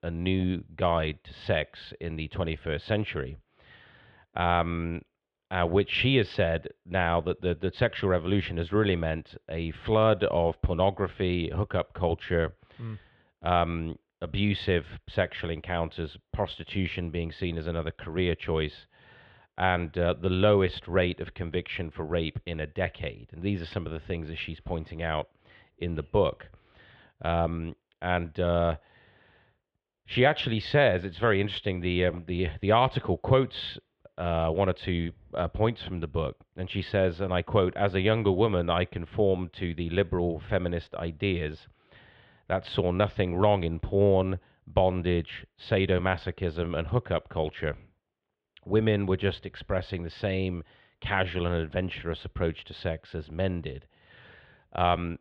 a new guide to sex in the 21st century, um, uh, which she has said now that the that sexual revolution has really meant a flood of pornography, hookup culture. Mm. Um, Abusive sexual encounters, prostitution being seen as another career choice, and uh, the lowest rate of conviction for rape in a decade. And these are some of the things that she's pointing out in the book. Um, and uh, she actually says it's very interesting. The um, the the article quotes uh, one or two uh, points from the book, and she says, and I quote: "As a younger woman, I conform to the liberal feminist ideas." That saw nothing wrong in porn, bondage, sadomasochism, and hookup culture. Women were just expressing the same casual and adventurous approach to sex as men did. Um,